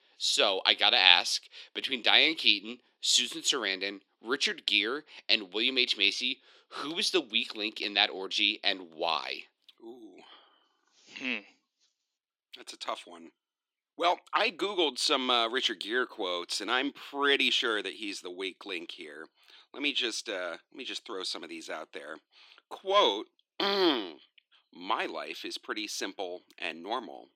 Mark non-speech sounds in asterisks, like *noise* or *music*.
So I gotta ask: between Diane Keaton, Susan Sarandon, Richard Gere, and William H Macy, who is the weak link in that orgy, and why? Ooh, hmm, that's a tough one. Well, I Googled some uh, Richard Gere quotes, and I'm pretty sure that he's the weak link here. Let me, just, uh, let me just throw some of these out there quote *clears throat* my life is pretty simple and normal